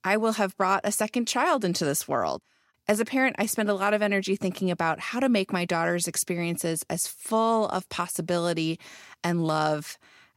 I will have brought a second child into this world. As a parent, I spend a lot of energy thinking about how to make my daughter's experiences as full of possibility and love